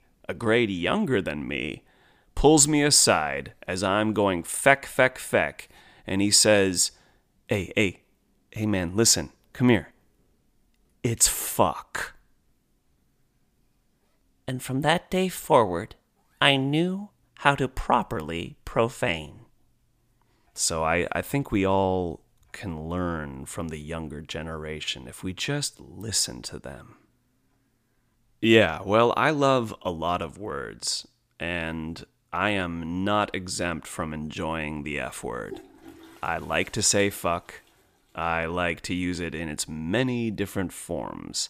a grade younger than me, pulls me aside as I'm going feck, feck, feck, and he says, Hey, hey, hey man, listen, come here. It's fuck. And from that day forward, I knew how to properly profane. So I, I think we all can learn from the younger generation if we just listen to them yeah well i love a lot of words and i am not exempt from enjoying the f word i like to say fuck i like to use it in its many different forms